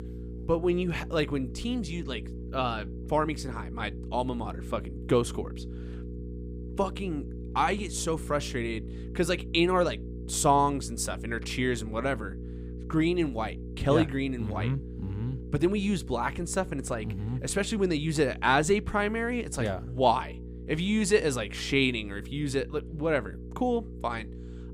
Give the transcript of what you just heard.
but when you ha- like when teams you like uh farming's and high my alma mater fucking ghost corps fucking i get so frustrated because like in our like songs and stuff in our cheers and whatever green and white kelly yeah. green and mm-hmm. white mm-hmm. but then we use black and stuff and it's like mm-hmm. especially when they use it as a primary it's like yeah. why if you use it as like shading or if you use it like whatever cool fine